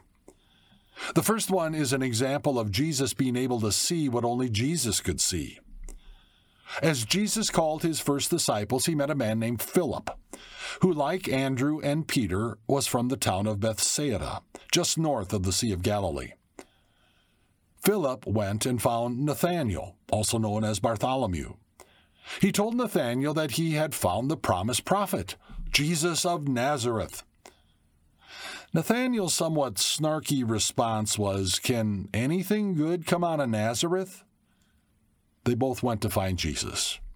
the first one is an example of jesus being able to see what only jesus could see as jesus called his first disciples he met a man named philip who like andrew and peter was from the town of bethsaida just north of the sea of galilee philip went and found nathaniel also known as bartholomew he told nathaniel that he had found the promised prophet jesus of nazareth Nathanael's somewhat snarky response was, Can anything good come out of Nazareth? They both went to find Jesus.